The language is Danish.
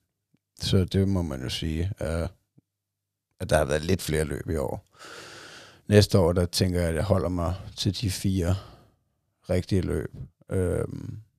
så det må man jo sige, er, at der har været lidt flere løb i år. Næste år, der tænker jeg, at jeg holder mig til de fire rigtige løb. Øhm,